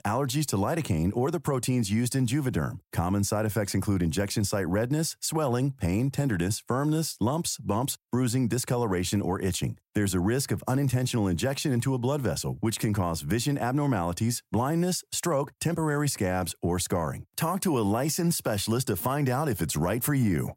allergies to lidocaine or the proteins used in Juvederm. Common side effects include injection site redness, swelling, pain, tenderness, firmness, lumps, bumps, bruising, discoloration or itching. There's a risk of unintentional injection into a blood vessel, which can cause vision abnormalities, blindness, stroke, temporary scabs, or scarring. Talk to a licensed specialist to find out if it's right for you.